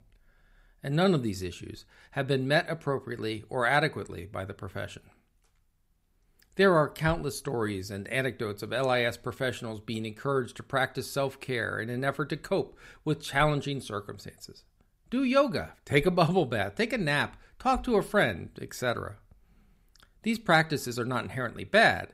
And none of these issues have been met appropriately or adequately by the profession. There are countless stories and anecdotes of LIS professionals being encouraged to practice self care in an effort to cope with challenging circumstances. Do yoga, take a bubble bath, take a nap, talk to a friend, etc. These practices are not inherently bad.